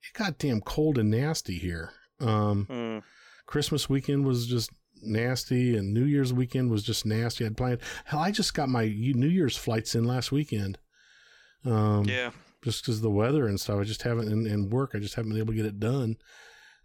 It got damn cold and nasty here. Um, mm. Christmas weekend was just nasty and New Year's weekend was just nasty. I had planned Hell, I just got my New Year's flights in last weekend. Um, yeah. Just cuz of the weather and stuff. I just haven't in work. I just haven't been able to get it done.